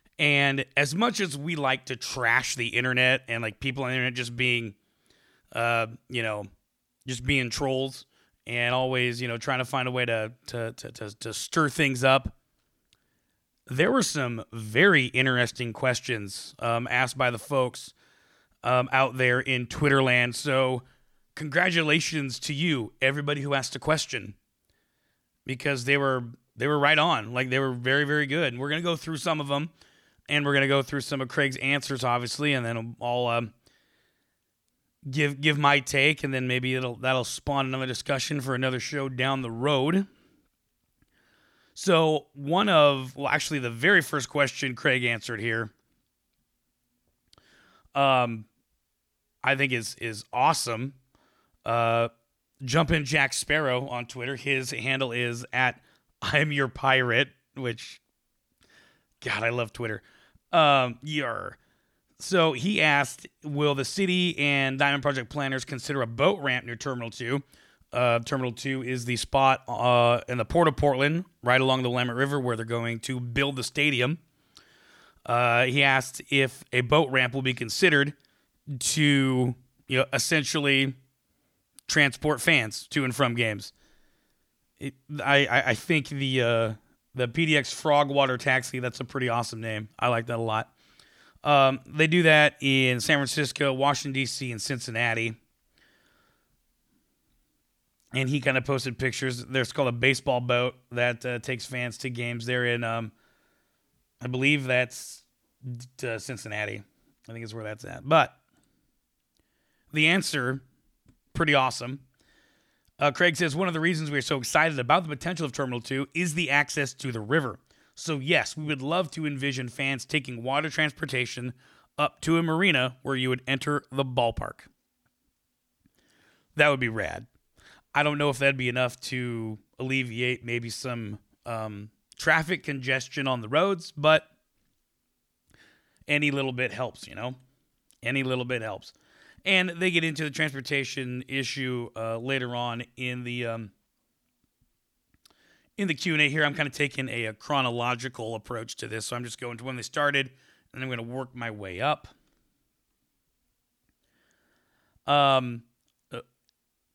and as much as we like to trash the internet and like people on the internet just being uh, you know just being trolls and always you know trying to find a way to to to, to stir things up there were some very interesting questions um, asked by the folks um, out there in twitter land so congratulations to you everybody who asked a question because they were they were right on like they were very very good and we're going to go through some of them and we're gonna go through some of Craig's answers, obviously, and then I'll uh, give give my take, and then maybe it'll that'll spawn another discussion for another show down the road. So one of, well, actually, the very first question Craig answered here, um, I think is is awesome. Uh, jump in, Jack Sparrow on Twitter. His handle is at I am your pirate. Which, God, I love Twitter. Um. Uh, yeah. So he asked, "Will the city and Diamond Project planners consider a boat ramp near Terminal Two? Uh, Terminal Two is the spot uh, in the port of Portland, right along the Willamette River, where they're going to build the stadium. Uh, he asked if a boat ramp will be considered to, you know, essentially transport fans to and from games. It, I. I think the. Uh, the PDX Frogwater Taxi—that's a pretty awesome name. I like that a lot. Um, they do that in San Francisco, Washington DC, and Cincinnati. And he kind of posted pictures. There's called a baseball boat that uh, takes fans to games there in, um, I believe that's Cincinnati. I think it's where that's at. But the answer, pretty awesome. Uh, Craig says, one of the reasons we are so excited about the potential of Terminal 2 is the access to the river. So, yes, we would love to envision fans taking water transportation up to a marina where you would enter the ballpark. That would be rad. I don't know if that'd be enough to alleviate maybe some um, traffic congestion on the roads, but any little bit helps, you know? Any little bit helps. And they get into the transportation issue uh, later on in the um, in the Q and A. Here I'm kind of taking a, a chronological approach to this, so I'm just going to when they started, and I'm going to work my way up. Um,